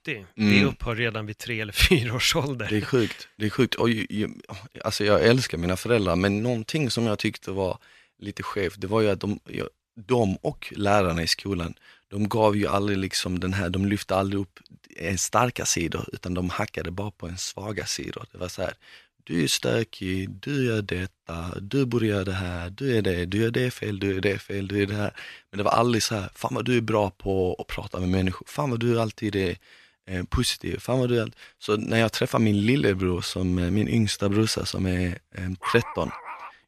Mm. Det upphör redan vid tre eller fyra års ålder. Det är sjukt. Det är sjukt. Och, alltså jag älskar mina föräldrar, men någonting som jag tyckte var lite skevt, det var ju att de, de och lärarna i skolan, de gav ju aldrig liksom den här, de lyfte aldrig upp en starka sidor, utan de hackade bara på en svaga sidor. Du är stökig, du gör detta, du borde göra det här, du är det, du är det fel, du är det fel, du är det här. Men det var aldrig så här, fan vad du är bra på att prata med människor, fan vad du alltid är eh, positiv. Fan vad du är, så när jag träffar min lillebror, som, min yngsta brorsa som är eh, 13,